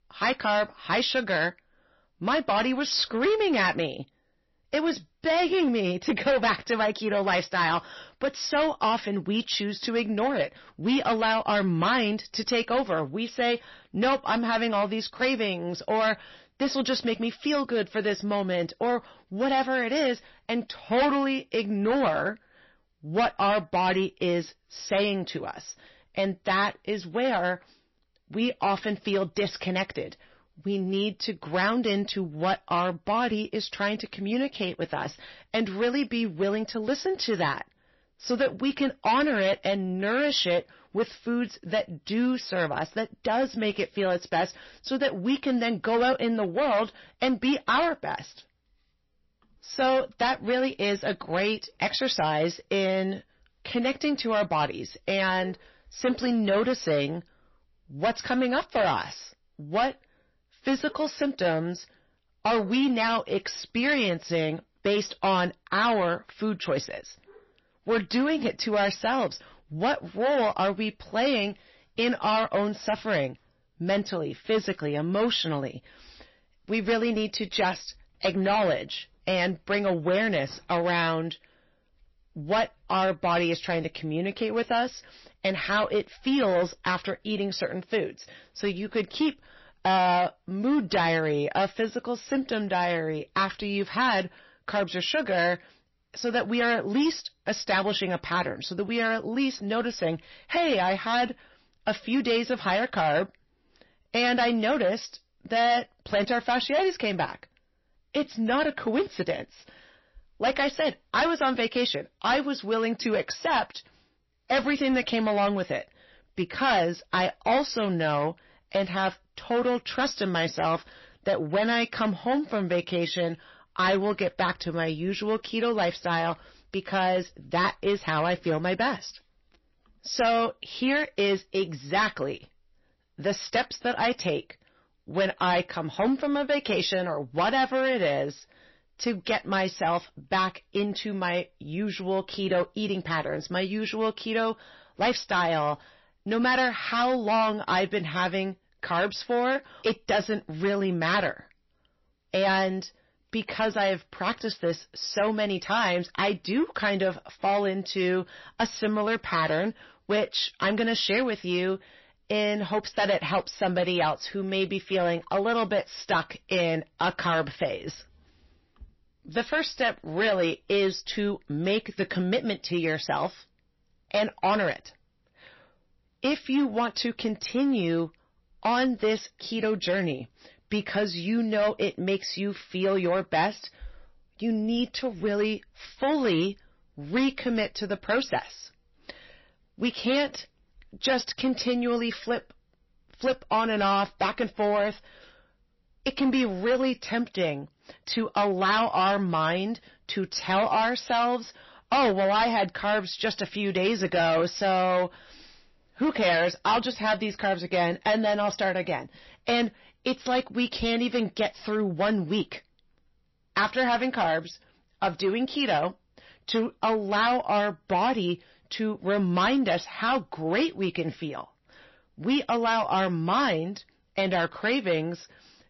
high carb, high sugar, my body was screaming at me. It was begging me to go back to my keto lifestyle. But so often we choose to ignore it. We allow our mind to take over. We say, nope, I'm having all these cravings, or this will just make me feel good for this moment, or whatever it is, and totally ignore what our body is saying to us. And that is where we often feel disconnected we need to ground into what our body is trying to communicate with us and really be willing to listen to that so that we can honor it and nourish it with foods that do serve us that does make it feel its best so that we can then go out in the world and be our best so that really is a great exercise in connecting to our bodies and simply noticing what's coming up for us what Physical symptoms are we now experiencing based on our food choices? We're doing it to ourselves. What role are we playing in our own suffering, mentally, physically, emotionally? We really need to just acknowledge and bring awareness around what our body is trying to communicate with us and how it feels after eating certain foods. So you could keep. A mood diary, a physical symptom diary after you've had carbs or sugar, so that we are at least establishing a pattern, so that we are at least noticing, hey, I had a few days of higher carb and I noticed that plantar fasciitis came back. It's not a coincidence. Like I said, I was on vacation. I was willing to accept everything that came along with it because I also know and have. Total trust in myself that when I come home from vacation, I will get back to my usual keto lifestyle because that is how I feel my best. So, here is exactly the steps that I take when I come home from a vacation or whatever it is to get myself back into my usual keto eating patterns, my usual keto lifestyle, no matter how long I've been having. Carbs for, it doesn't really matter. And because I have practiced this so many times, I do kind of fall into a similar pattern, which I'm going to share with you in hopes that it helps somebody else who may be feeling a little bit stuck in a carb phase. The first step really is to make the commitment to yourself and honor it. If you want to continue on this keto journey because you know it makes you feel your best you need to really fully recommit to the process we can't just continually flip flip on and off back and forth it can be really tempting to allow our mind to tell ourselves oh well i had carbs just a few days ago so who cares? I'll just have these carbs again and then I'll start again. And it's like we can't even get through 1 week after having carbs of doing keto to allow our body to remind us how great we can feel. We allow our mind and our cravings